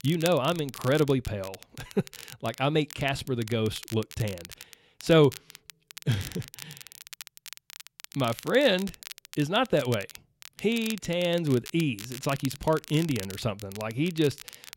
you know i'm incredibly pale like i make casper the ghost look tanned so my friend is not that way he tans with ease it's like he's part indian or something like he just